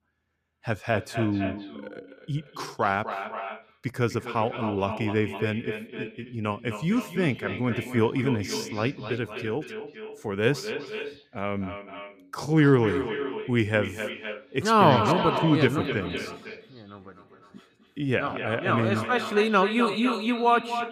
Have had to uh, eat crap because of how unlucky they've been. If you know, if you think I'm going to feel even a slight bit of guilt for this, um, clearly we have experienced no, nobody, two yeah, different nobody things. Gives a shit. Yeah, nobody gives a shit. Yeah, no, I, no I mean, especially you know, You you you watch.